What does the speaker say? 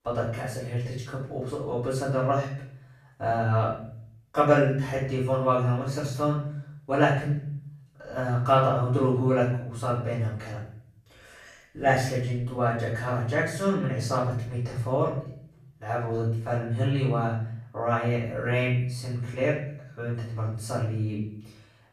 بطل كأس الهيرتج كوب وبصدر الرحب آه قبل تحدي فون واغنر ومستر ولكن آه قاطعه درو جولك وصار بينهم كلام لاش لجند واجا كارا جاكسون من عصابة ميتافور لعبوا ضد فالون هيلي و رين سنكلير انت تمر صار لي آه